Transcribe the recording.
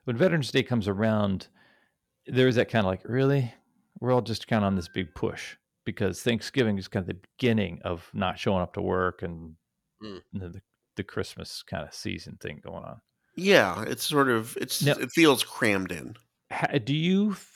when veterans day comes around there's that kind of like really we're all just kind of on this big push because thanksgiving is kind of the beginning of not showing up to work and mm. you know, the the christmas kind of season thing going on yeah it's sort of it's no. it feels crammed in do you